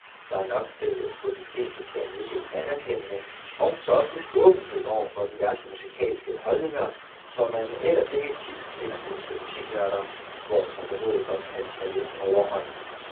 der nok vil få de fleste til at nikke anerkendende, og så også en åbenhed over for diverse musikalske holdninger, som man ellers ikke tit finder hos musiknørder, hvor snopperiet godt kan tage lidt overhånd.